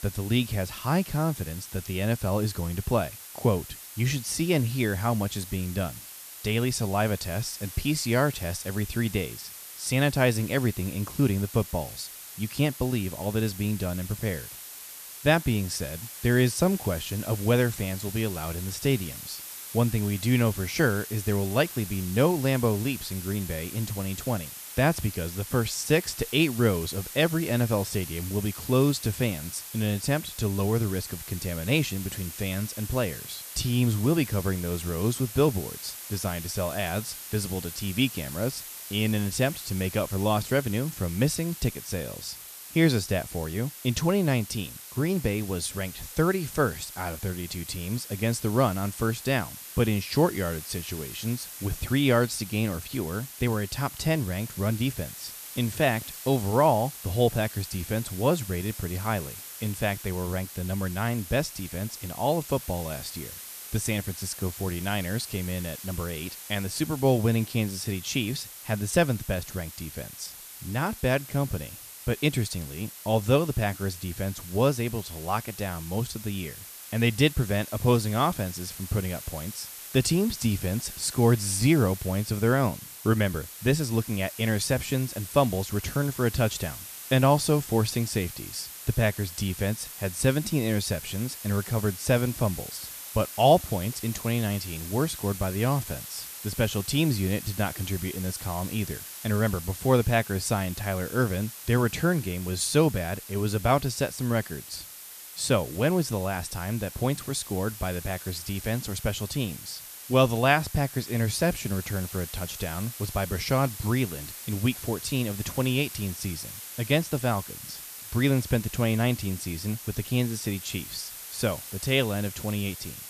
that the league has high confidence that the NFL is going to play. Quote, you should see and hear how much is being done. Daily saliva tests and PCR tests every three days, sanitizing everything including the footballs. You can't believe all that is being done and prepared. That being said, there is some question of whether fans will be allowed in the stadiums. One thing we do know for sure is there will likely be no Lambo leaps in Green Bay in 2020. That's because the first six to eight rows of every NFL stadium will be closed to fans in an attempt to lower the risk of contamination between fans and players. Teams will be covering those rows with billboards designed to sell ads, visible to TV cameras, in an attempt to make up for lost revenue from missing ticket sales. Here's a stat for you. In 2019, Green Bay was ranked 31st out of 32 teams against the run on first down, but in short-yardage situations with 3 yards to gain or fewer, they were a top 10 ranked run defense. In fact, overall, the whole Packers defense was rated pretty highly. In fact, they were ranked the number 9 best defense in all of football last year. The San Francisco 49ers came in at number 8, and the Super Bowl winning Kansas City Chiefs had the 7th best ranked defense. Not bad company. But interestingly, although the Packers' defense was able to lock it down most of the year, and they did prevent opposing offenses from putting up points, the team's defense scored zero points of their own. Remember, this is looking at interceptions and fumbles returned for a touchdown, and also forcing safeties. The Packers' defense had 17 interceptions and recovered 7 fumbles. But all points in 2019 were scored by the offense. The special teams unit did not contribute in this column either. And remember, before the Packers signed Tyler Irvin, their return game was so bad it was about to set some records. So, when was the last time that points were scored by the Packers' defense or special teams? Well, the last Packers' interception return for a touchdown was by Brashad Breland in Week 14 of the 2018 season against the Falcons. Breland spent the 2019 season with the Kansas City Chiefs. So, the tail end of 2018.